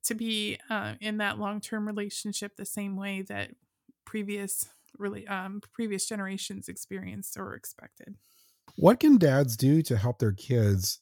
to be uh, in that long-term relationship the same way that previous really um, previous generations experienced or expected. What can dads do to help their kids